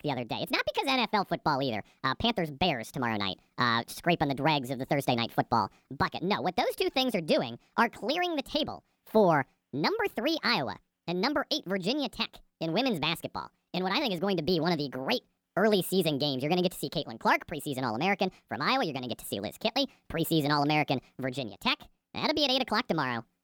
the other day it's not because nfl football either uh, panthers bears tomorrow night uh, scrape on the dregs of the thursday night football bucket no what those two things are doing are clearing the table for number three iowa and number eight virginia tech in women's basketball in what i think is going to be one of the great Early season games. You're going to get to see Caitlin Clark, preseason All-American from Iowa. You're going to get to see Liz Kitley, preseason All-American, Virginia Tech. That'll be at eight o'clock tomorrow.